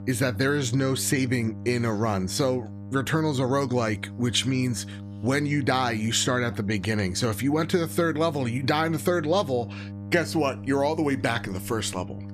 is that there is no saving in a run so returnals a roguelike which means when you die, you start at the beginning. So if you went to the third level, you die in the third level, guess what? You're all the way back in the first level.